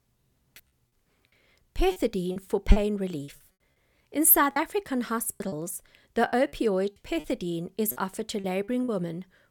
Pethidine for pain relief. In South African hospitals, the opioid Pethidine is offered to labouring women